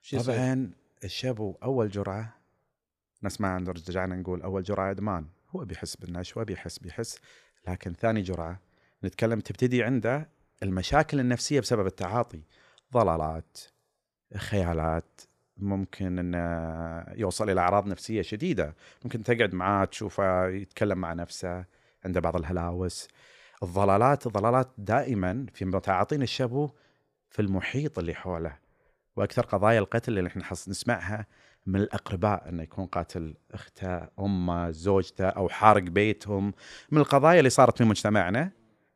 طبعا الشابو اول جرعه نسمع عن نقول اول جرعه ادمان هو بيحس بالنشوه بيحس بيحس لكن ثاني جرعه نتكلم تبتدي عنده المشاكل النفسيه بسبب التعاطي ضلالات خيالات ممكن انه يوصل الى اعراض نفسيه شديده، ممكن تقعد معاه تشوفه يتكلم مع نفسه، عند بعض الهلاوس الضلالات الضلالات دائما في متعاطين الشبو في المحيط اللي حوله واكثر قضايا القتل اللي احنا نسمعها من الاقرباء أن يكون قاتل اخته، امه، زوجته او حارق بيتهم، من القضايا اللي صارت في مجتمعنا